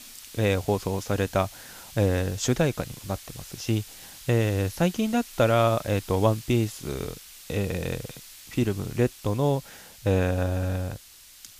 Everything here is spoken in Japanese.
えー、放送された、えー、主題歌にもなってますし、えー、最近だったら、えー、とワンピース、えー、フィルムレッドの、えー